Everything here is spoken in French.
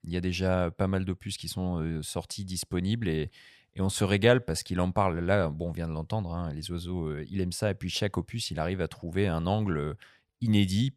Il y a déjà pas mal d'opus qui sont euh, sortis disponibles et et on se régale parce qu'il en parle là, bon, on vient de l'entendre, hein, les oiseaux, euh, il aime ça. Et puis chaque opus, il arrive à trouver un angle inédit